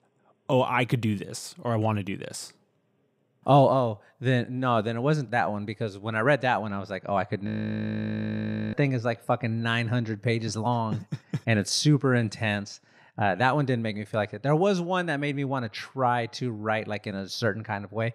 oh, I could do this, or I want to do this. Oh, oh, then no, then it wasn't that one. Because when I read that one, I was like, oh, I could never thing is like fucking 900 pages long and it's super intense. Uh, that one didn't make me feel like that there was one that made me want to try to write like in a certain kind of way